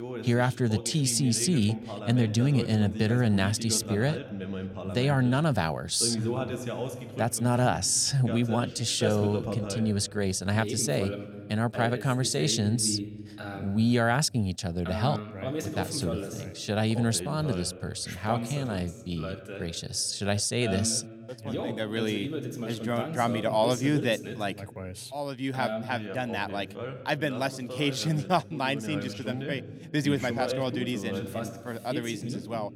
here after the TCC, and they're doing it in a bitter and nasty spirit, they are none of ours. Mm. That's not us. We want to show continuous grace. And I have to say, in our private conversations, we are asking each other to help right. with that sort of thing. Right. Should I even respond to this person? How can I be gracious should that's, i say that's, this that's, that's yeah. one thing that really has drawn drawn me to all of you that like Likewise. all of you have have done that like i've been less engaged in the online scene just because i'm very busy with my pastoral duties and and for other reasons as well